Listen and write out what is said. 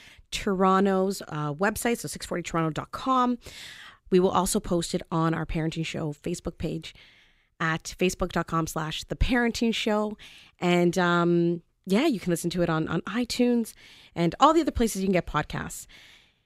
Toronto's uh, website, so 640toronto.com. We will also post it on our parenting show Facebook page at facebook.com slash the parenting show. And... Um, yeah, you can listen to it on on iTunes and all the other places you can get podcasts.